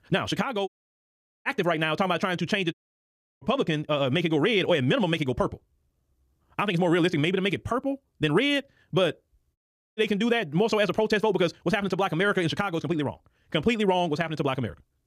Now, Chicago active right now, talking about trying to change it Republican uh, make it go red or at minimum make it go purple. I think it's more realistic maybe to make it purple than red, but hopefully they can do that more so as a protest vote because what's happening to black America in Chicago is completely wrong. Completely wrong, what's happening to black America.